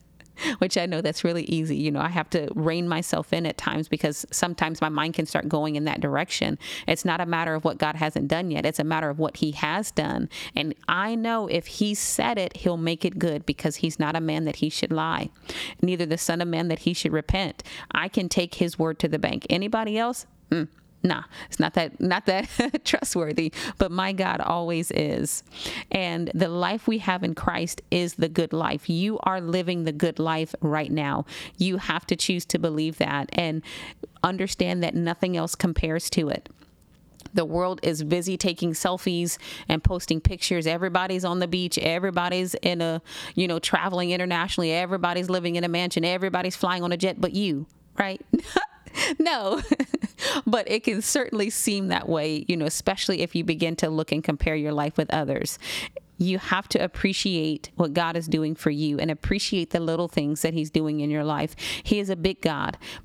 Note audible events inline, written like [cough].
which I know that's really easy. You know, I have to rein myself in at times because sometimes my mind can start going in that direction. It's not a matter of what God hasn't done yet. It's a matter of what he has done. And I know if he said it, he'll make it good because he's not a man that he should lie. Neither the son of man that he should repent. I can take his word to the bank. Anybody else? Mm. Nah, it's not that not that [laughs] trustworthy, but my God always is. And the life we have in Christ is the good life. You are living the good life right now. You have to choose to believe that and understand that nothing else compares to it. The world is busy taking selfies and posting pictures. Everybody's on the beach, everybody's in a, you know, traveling internationally, everybody's living in a mansion, everybody's flying on a jet, but you, right? [laughs] no [laughs] but it can certainly seem that way you know especially if you begin to look and compare your life with others you have to appreciate what god is doing for you and appreciate the little things that he's doing in your life he is a big god